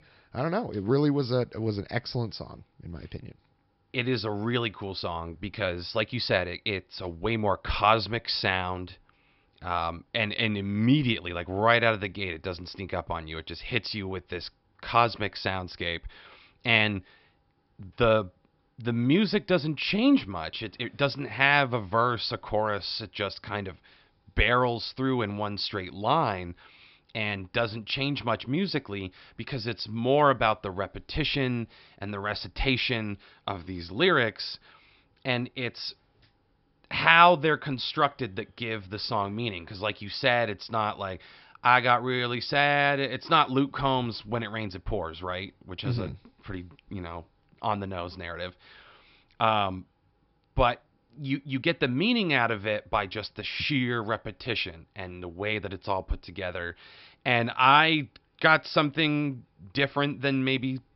I don't know. It really was a it was an excellent song, in my opinion. It is a really cool song because like you said, it's a way more cosmic sound. Um and and immediately, like right out of the gate, it doesn't sneak up on you. It just hits you with this cosmic soundscape. And the the music doesn't change much. It, it doesn't have a verse, a chorus. It just kind of barrels through in one straight line and doesn't change much musically because it's more about the repetition and the recitation of these lyrics. And it's how they're constructed that give the song meaning. Because, like you said, it's not like, I got really sad. It's not Luke Combs, When It Rains, It Pours, right? Which mm-hmm. is a pretty, you know. On the nose narrative. Um, but you, you get the meaning out of it by just the sheer repetition and the way that it's all put together. And I got something different than maybe